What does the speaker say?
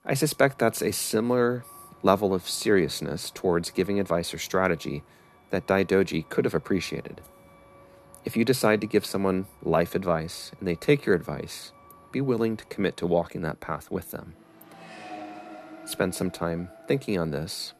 I suspect that's a similar level of seriousness towards giving advice or strategy that Daidoji could have appreciated. If you decide to give someone life advice and they take your advice, be willing to commit to walking that path with them. Spend some time thinking on this